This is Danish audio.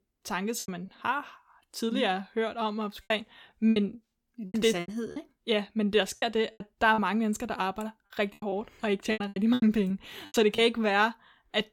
tanke, som man har tidligere mm. hørt om og opskræn, men det er en det, sandhed, ikke? Ja, yeah, men det, der sker det, at der er mange mennesker, der arbejder rigtig hårdt og ikke tjener rigtig mange penge. Så det kan ikke være, at